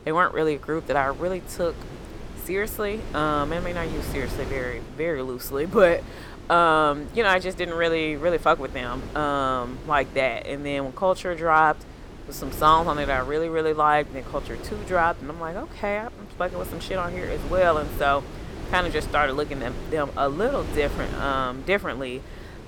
They weren't really a group that I really took seriously. Um, I mean, I use seriously very, very loosely, but um, you know, I just didn't really, really fuck with them. Um, like that. And then when Culture dropped some songs on there that I really really liked and then culture 2 dropped and I'm like okay I'm fucking with some shit on here as well and so kind of just started looking at them a little different um differently